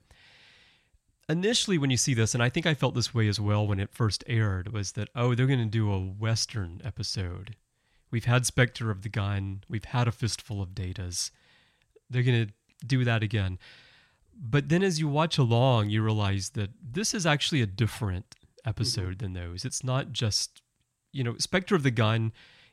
Initially, when you see this, and I think I felt this way as well when it first aired, was that, oh, they're going to do a Western episode we've had Spectre of the Gun, we've had A Fistful of Datas. They're going to do that again. But then as you watch along, you realize that this is actually a different episode mm-hmm. than those. It's not just, you know, Spectre of the Gun